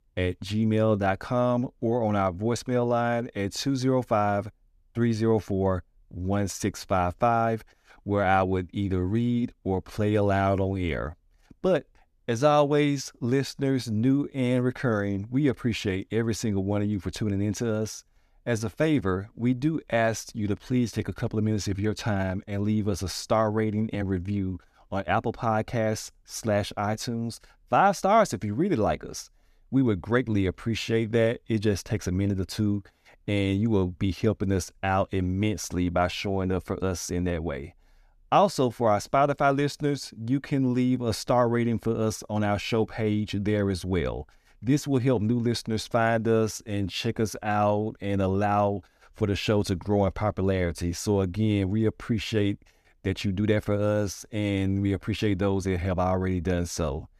at gmail.com or on our voicemail line at 205-304-1655. Where I would either read or play aloud on air. But as always, listeners, new and recurring, we appreciate every single one of you for tuning in to us. As a favor, we do ask you to please take a couple of minutes of your time and leave us a star rating and review on Apple Podcasts slash iTunes. Five stars if you really like us. We would greatly appreciate that. It just takes a minute or two, and you will be helping us out immensely by showing up for us in that way also for our spotify listeners you can leave a star rating for us on our show page there as well this will help new listeners find us and check us out and allow for the show to grow in popularity so again we appreciate that you do that for us and we appreciate those that have already done so